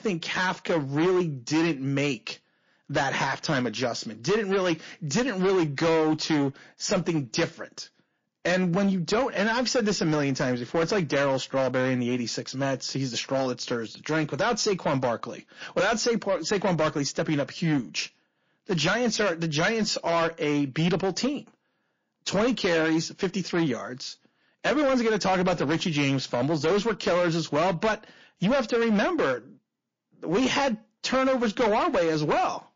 think Kafka really didn't make that halftime adjustment. Didn't really, didn't really go to something different. And when you don't, and I've said this a million times before, it's like Daryl Strawberry in the '86 Mets. He's the straw that stirs the drink. Without Saquon Barkley, without Sa- Saquon Barkley stepping up huge, the Giants are the Giants are a beatable team. Twenty carries, fifty three yards. Everyone's going to talk about the Richie James fumbles. Those were killers as well. But you have to remember, we had. Turnovers go our way as well